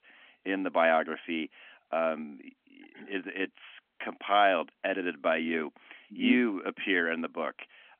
in the biography. Um, it, it's compiled, edited by you. Mm-hmm. You appear in the book